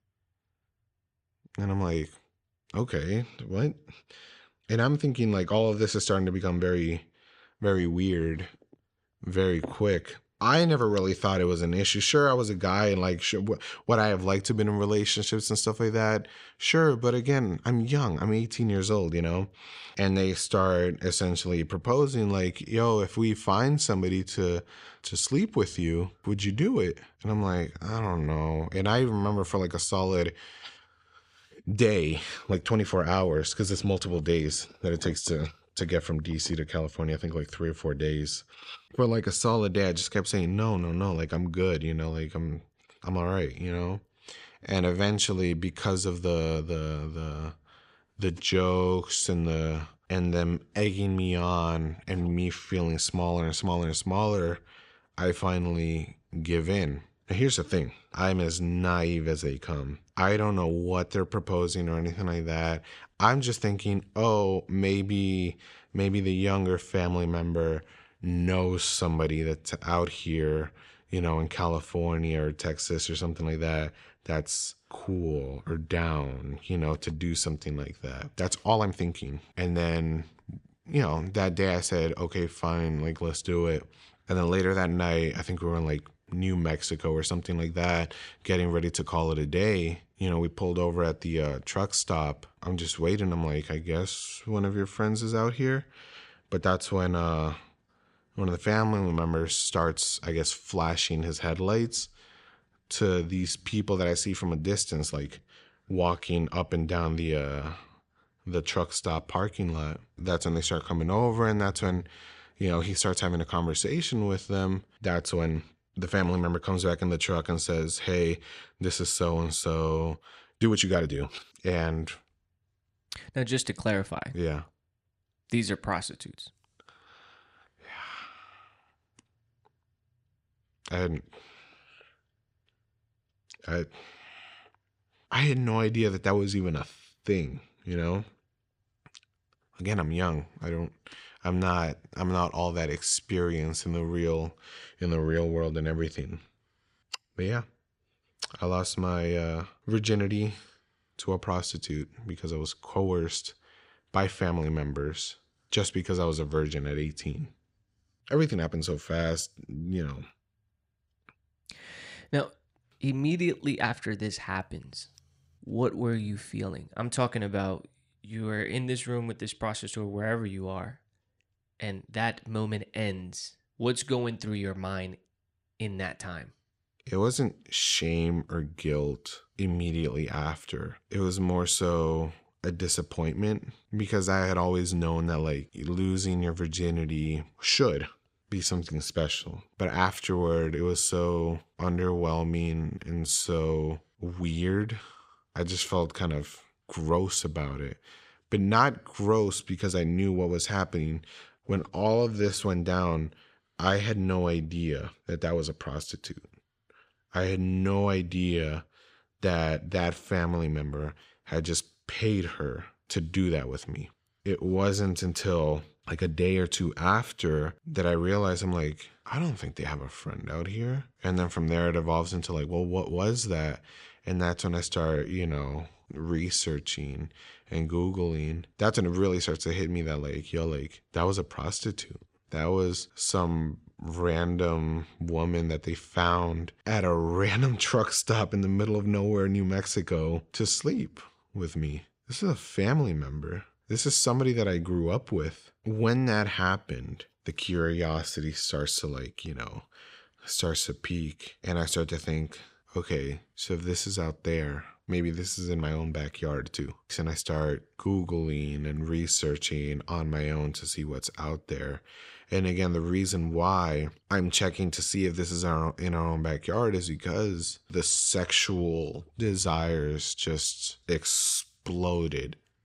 and i'm like okay what and I'm thinking like all of this is starting to become very, very weird, very quick. I never really thought it was an issue. Sure, I was a guy and like sure, what I have liked to have been in relationships and stuff like that. Sure, but again, I'm young. I'm 18 years old, you know. And they start essentially proposing like, yo, if we find somebody to to sleep with you, would you do it? And I'm like, I don't know. And I remember for like a solid day like 24 hours because it's multiple days that it takes to to get from DC to California I think like three or four days but like a solid day I just kept saying no no no like I'm good you know like I'm I'm all right you know and eventually because of the the the the jokes and the and them egging me on and me feeling smaller and smaller and smaller I finally give in Here's the thing. I'm as naive as they come. I don't know what they're proposing or anything like that. I'm just thinking, oh, maybe, maybe the younger family member knows somebody that's out here, you know, in California or Texas or something like that. That's cool or down, you know, to do something like that. That's all I'm thinking. And then, you know, that day I said, okay, fine, like, let's do it. And then later that night, I think we were in like, New Mexico, or something like that. Getting ready to call it a day. You know, we pulled over at the uh, truck stop. I'm just waiting. I'm like, I guess one of your friends is out here, but that's when uh, one of the family members starts, I guess, flashing his headlights to these people that I see from a distance, like walking up and down the uh, the truck stop parking lot. That's when they start coming over, and that's when you know he starts having a conversation with them. That's when. The family member comes back in the truck and says, "Hey, this is so and so. Do what you got to do." And now, just to clarify, yeah, these are prostitutes. Yeah, I, I, I had no idea that that was even a thing. You know, again, I'm young. I don't. I'm not, I'm not all that experienced in the, real, in the real world and everything. But yeah, I lost my uh, virginity to a prostitute because I was coerced by family members just because I was a virgin at 18. Everything happened so fast, you know. Now, immediately after this happens, what were you feeling? I'm talking about you were in this room with this processor wherever you are and that moment ends what's going through your mind in that time it wasn't shame or guilt immediately after it was more so a disappointment because i had always known that like losing your virginity should be something special but afterward it was so underwhelming and so weird i just felt kind of gross about it but not gross because i knew what was happening when all of this went down, I had no idea that that was a prostitute. I had no idea that that family member had just paid her to do that with me. It wasn't until like a day or two after that I realized I'm like, I don't think they have a friend out here. And then from there, it evolves into like, well, what was that? And that's when I start, you know. Researching and Googling, that's when it really starts to hit me that, like, yo, like, that was a prostitute. That was some random woman that they found at a random truck stop in the middle of nowhere, in New Mexico, to sleep with me. This is a family member. This is somebody that I grew up with. When that happened, the curiosity starts to, like, you know, starts to peak. And I start to think, okay, so if this is out there, Maybe this is in my own backyard too. And I start Googling and researching on my own to see what's out there. And again, the reason why I'm checking to see if this is in our own backyard is because the sexual desires just exploded